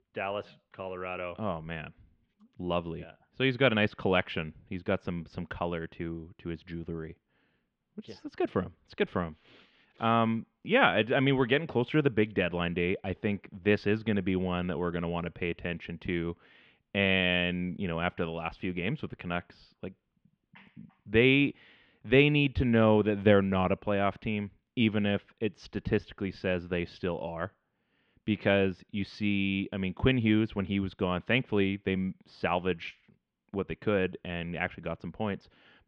Dallas, Colorado. Oh man, lovely. Yeah. So he's got a nice collection. He's got some some color to to his jewelry, which yeah. is, that's good for him. It's good for him. Um, yeah, I, I mean, we're getting closer to the big deadline date. I think this is going to be one that we're going to want to pay attention to. And you know, after the last few games with the Canucks, like they. They need to know that they're not a playoff team, even if it statistically says they still are, because you see, I mean, Quinn Hughes, when he was gone, thankfully they salvaged what they could and actually got some points,